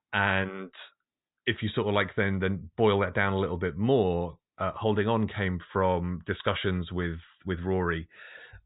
And if you sort of like then then boil that down a little bit more, uh, holding on came from discussions with with Rory